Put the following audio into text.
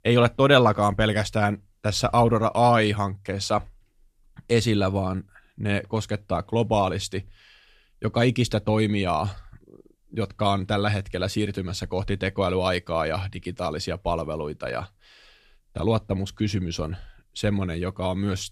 ei ole todellakaan pelkästään tässä Audora AI-hankkeessa esillä, vaan ne koskettaa globaalisti joka ikistä toimijaa, jotka on tällä hetkellä siirtymässä kohti tekoälyaikaa ja digitaalisia palveluita. Ja tämä luottamuskysymys on Semmonen, joka on myös